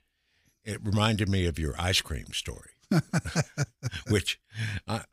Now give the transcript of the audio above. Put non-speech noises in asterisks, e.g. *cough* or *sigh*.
It reminded me of your ice cream story, *laughs* which I,